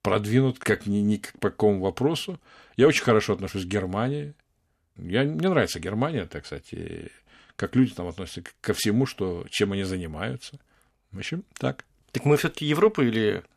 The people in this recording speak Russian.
продвинут, как ни, ни к по какому вопросу. Я очень хорошо отношусь к Германии. Я, мне нравится Германия, так сказать, как люди там относятся ко всему, что, чем они занимаются. В общем, так. Так мы все-таки Европа или